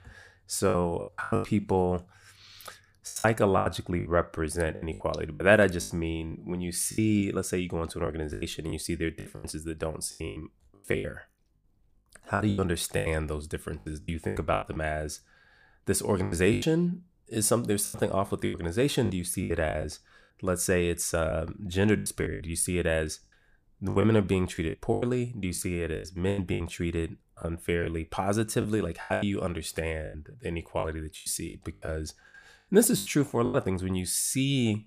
So, how do people psychologically represent inequality? By that, I just mean when you see, let's say, you go into an organization and you see there are differences that don't seem fair. How do you understand those differences? Do you think about them as this organization is something? There's something off with the organization. Do you see it as Let's say it's uh, gender disparity. Do you see it as the women are being treated poorly? Do you see it as men being treated unfairly, positively? Like, how do you understand the inequality that you see? Because and this is true for a lot of things. When you see